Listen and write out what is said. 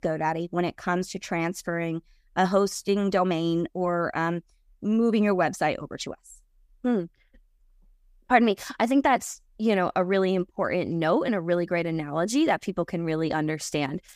godaddy when it comes to transferring a hosting domain or um, moving your website over to us. Hmm. Pardon me. I think that's you know a really important note and a really great analogy that people can really understand.